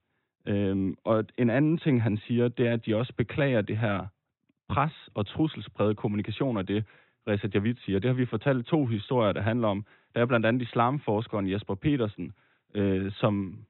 Øh, og en anden ting, han siger, det er, at de også beklager det her pres- og trusselspredet kommunikation, og det, Reza Javits siger, det har vi fortalt to historier, der handler om. Der er blandt andet islamforskeren Jesper Petersen, øh, som...